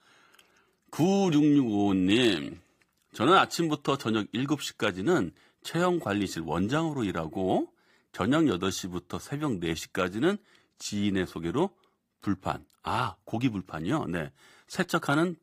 9665님, 저는 아침부터 저녁 7시까지는 체형관리실 원장으로 일하고, 저녁 8시부터 새벽 4시까지는 지인의 소개로 불판. 아, 고기 불판이요? 네. 세척하는